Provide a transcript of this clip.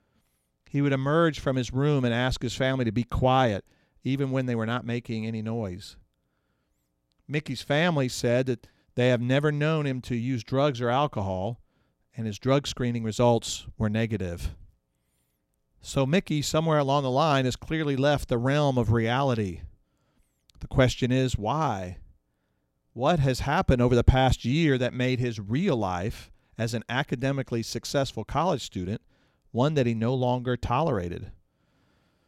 He would emerge from his room and ask his family to be quiet even when they were not making any noise. Mickey's family said that they have never known him to use drugs or alcohol, and his drug screening results were negative. So, Mickey, somewhere along the line, has clearly left the realm of reality. The question is, why? What has happened over the past year that made his real life as an academically successful college student one that he no longer tolerated?